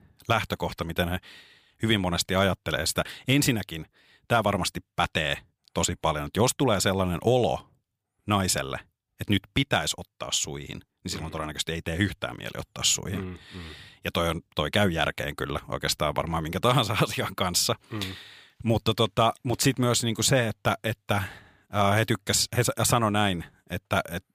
lähtökohta, miten he hyvin monesti ajattelee sitä. Ensinnäkin tämä varmasti pätee tosi paljon. Että jos tulee sellainen olo naiselle... Että nyt pitäisi ottaa suihin, niin silloin mm-hmm. todennäköisesti ei tee yhtään mieli ottaa suihin. Mm-hmm. Ja toi, on, toi käy järkeen, kyllä, oikeastaan varmaan minkä tahansa asian kanssa. Mm-hmm. Mutta tota, mut sitten myös niinku se, että, että äh, he, he sanoivat näin, että et,